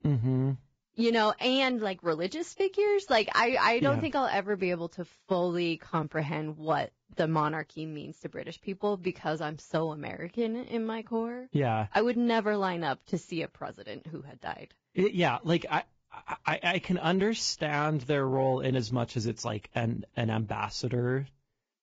mm mm-hmm. Mhm. You know, and like religious figures. Like, I, I don't yeah. think I'll ever be able to fully comprehend what the monarchy means to British people because I'm so American in my core. Yeah. I would never line up to see a president who had died. It, yeah. Like, I, I, I can understand their role in as much as it's like an, an ambassador